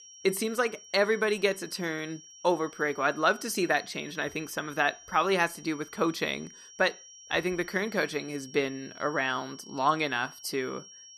it seems like everybody gets a turn over Pareko. I'd love to see that change. And I think some of that probably has to do with coaching. But I think the current coaching has been around long enough to.